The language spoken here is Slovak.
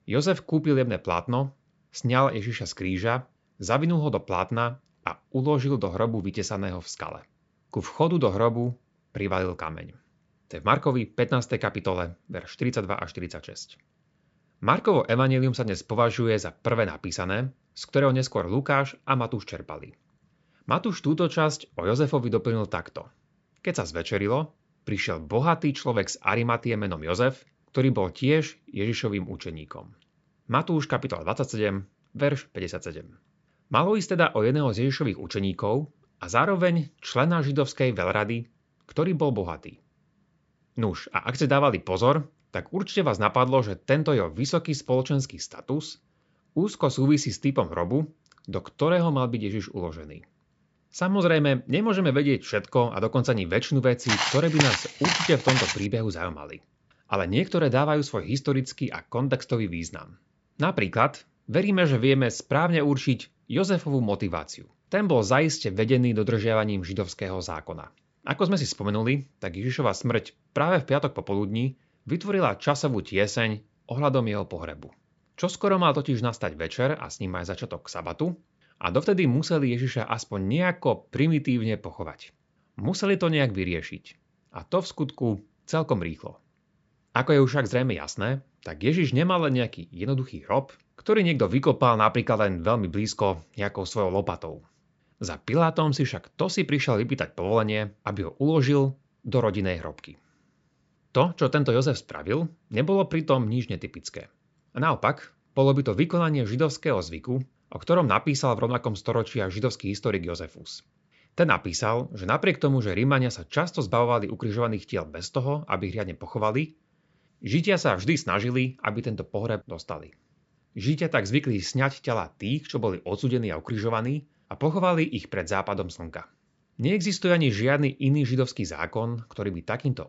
Jozef kúpil jemné plátno, sňal Ježiša z kríža, zavinul ho do plátna a uložil do hrobu vytesaného v skale. Ku vchodu do hrobu privalil kameň. To je v Markovi 15. kapitole, ver 42 až 46. Markovo evanílium sa dnes považuje za prvé napísané, z ktorého neskôr Lukáš a Matúš čerpali. Matúš túto časť o Jozefovi doplnil takto. Keď sa zvečerilo, prišiel bohatý človek z Arimatie menom Jozef, ktorý bol tiež Ježišovým učeníkom. Matúš kapitola 27, verš 57. Malo ísť teda o jedného z Ježišových učeníkov a zároveň člena židovskej velrady, ktorý bol bohatý. Nuž, a ak ste dávali pozor, tak určite vás napadlo, že tento jeho vysoký spoločenský status úzko súvisí s typom hrobu, do ktorého mal byť Ježiš uložený. Samozrejme, nemôžeme vedieť všetko a dokonca ani väčšinu veci, ktoré by nás určite v tomto príbehu zaujímali. Ale niektoré dávajú svoj historický a kontextový význam. Napríklad, veríme, že vieme správne určiť Jozefovú motiváciu. Ten bol zaiste vedený dodržiavaním židovského zákona. Ako sme si spomenuli, tak Ježišova smrť práve v piatok popoludní vytvorila časovú tieseň ohľadom jeho pohrebu. Čo skoro mal totiž nastať večer a s ním aj začiatok k sabatu, a dovtedy museli Ježiša aspoň nejako primitívne pochovať. Museli to nejak vyriešiť. A to v skutku celkom rýchlo. Ako je už však zrejme jasné, tak Ježiš nemal len nejaký jednoduchý hrob, ktorý niekto vykopal napríklad len veľmi blízko nejakou svojou lopatou. Za Pilátom si však to si prišiel vypýtať povolenie, aby ho uložil do rodinej hrobky. To, čo tento Jozef spravil, nebolo pritom nič netypické. naopak, bolo by to vykonanie židovského zvyku, O ktorom napísal v rovnakom storočí aj židovský historik Jozefus. Ten napísal, že napriek tomu, že Rímania sa často zbavovali ukrižovaných tiel bez toho, aby ich riadne pochovali, Židia sa vždy snažili, aby tento pohreb dostali. Židia tak zvykli sňať tela tých, čo boli odsudení a ukryžovaní a pochovali ich pred západom slnka. Neexistuje ani žiadny iný židovský zákon, ktorý by takýmto